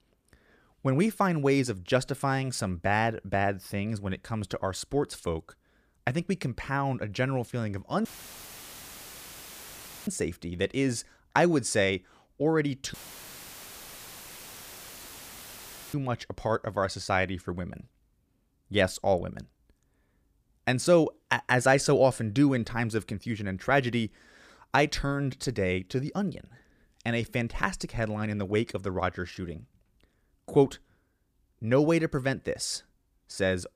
When we find ways of justifying some bad, bad things when it comes to our sports folk, I think we compound a general feeling of unsafety that is, I would say, already too much a part of our society for women. Yes, all women. And so, as I so often do in times of confusion and tragedy, I turned today to the onion and a fantastic headline in the wake of the Rogers shooting, quote, "No way to prevent this." Says